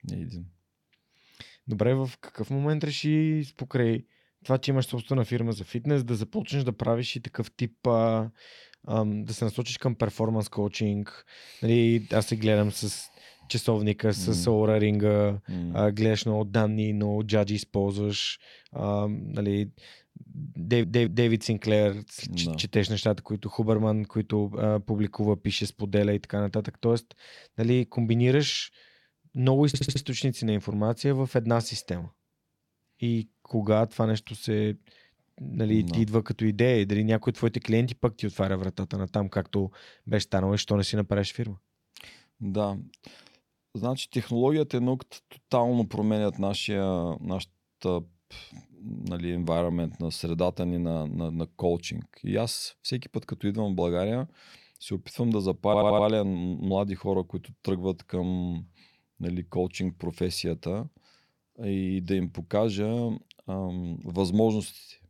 един. Добре, в какъв момент реши покрай това, че имаш собствена фирма за фитнес, да започнеш да правиш и такъв тип а, а, да се насочиш към перформанс коучинг. Нали, аз се гледам с часовника с mm-hmm. ора ринга mm-hmm. глешно данни но джаджи използваш а, нали Дейвид Синклер четеш нещата които Хуберман, които публикува пише споделя и така нататък тоест нали комбинираш много източници на информация в една система и кога това нещо се нали ти идва като идея дали от твоите клиенти пък ти отваря вратата на там както беше станало що не си направиш фирма да Значит, технологията и науката тотално променят нашия, нашата п, нали, на средата ни, на коучинг. На, на и аз всеки път, като идвам в България, се опитвам да запаля млади хора, които тръгват към коучинг нали, професията и да им покажа ам, възможностите.